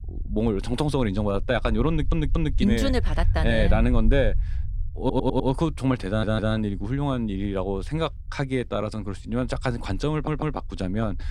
몸을 정통성을 인정받았다. 약간 이런 느낌의. 인준을 받았다는 예, 건데. 어그 정말 대단한 일이고 훌륭한 일이라고 생각하기에 따라서는 그수있지만 약간 관점을 바꾸자면